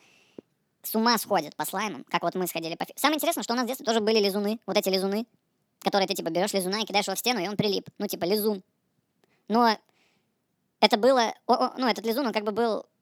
с ума сходят по слаймам, как вот мы сходили по Самое интересное, что у нас в детстве тоже были лизуны, вот эти лизуны, Который ты типа берешь лизуна и кидаешь его в стену, и он прилип. Ну, типа, лизун. Но это было. О-о-о. Ну, этот лизун, он как бы был